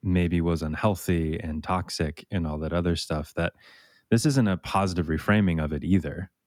maybe was unhealthy and toxic and all that other stuff, that this isn't a positive reframing of it either.